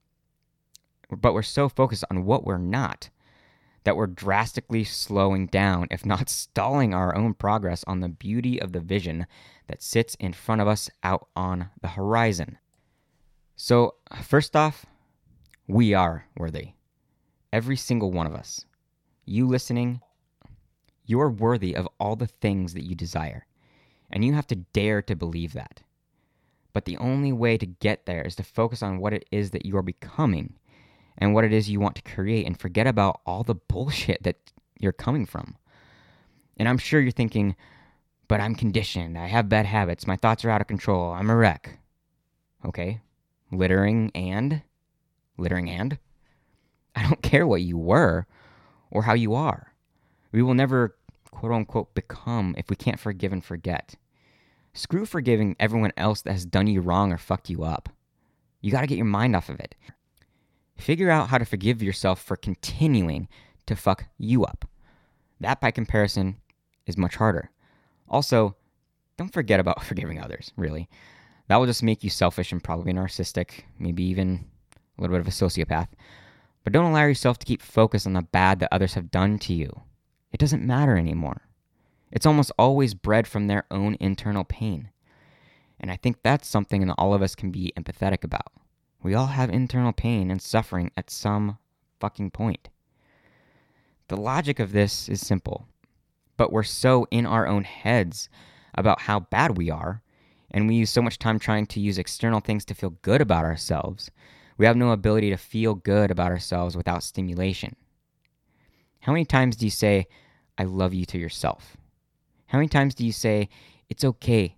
But we're so focused on what we're not that we're drastically slowing down, if not stalling our own progress on the beauty of the vision that sits in front of us out on the horizon. So, first off, we are worthy. Every single one of us. You listening, you're worthy of all the things that you desire. And you have to dare to believe that. But the only way to get there is to focus on what it is that you're becoming. And what it is you want to create, and forget about all the bullshit that you're coming from. And I'm sure you're thinking, but I'm conditioned, I have bad habits, my thoughts are out of control, I'm a wreck. Okay? Littering and? Littering and? I don't care what you were or how you are. We will never, quote unquote, become if we can't forgive and forget. Screw forgiving everyone else that has done you wrong or fucked you up. You gotta get your mind off of it. Figure out how to forgive yourself for continuing to fuck you up. That, by comparison, is much harder. Also, don't forget about forgiving others, really. That will just make you selfish and probably narcissistic, maybe even a little bit of a sociopath. But don't allow yourself to keep focused on the bad that others have done to you. It doesn't matter anymore. It's almost always bred from their own internal pain. And I think that's something that all of us can be empathetic about. We all have internal pain and suffering at some fucking point. The logic of this is simple, but we're so in our own heads about how bad we are, and we use so much time trying to use external things to feel good about ourselves, we have no ability to feel good about ourselves without stimulation. How many times do you say, I love you to yourself? How many times do you say, It's okay